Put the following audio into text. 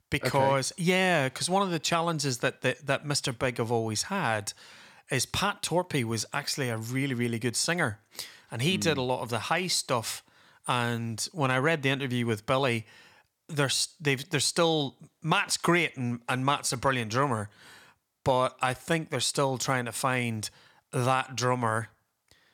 because, okay. yeah, because one of the challenges that, the, that Mr. Big have always had is Pat Torpy was actually a really, really good singer and he mm. did a lot of the high stuff. And when I read the interview with Billy, they're, they're still, Matt's great and, and Matt's a brilliant drummer, but I think they're still trying to find that drummer...